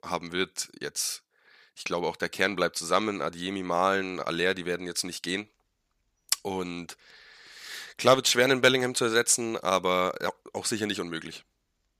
haben wird. Jetzt. Ich glaube auch, der Kern bleibt zusammen. Adjemi, Malen, Aller, die werden jetzt nicht gehen. Und klar wird es schwer, einen Bellingham zu ersetzen, aber ja, auch sicher nicht unmöglich.